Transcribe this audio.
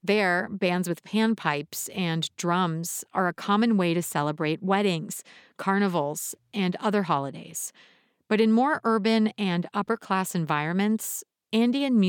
There, bands with panpipes and drums are a common way to celebrate weddings, carnivals, and other holidays. But in more urban and upper class environments, Andean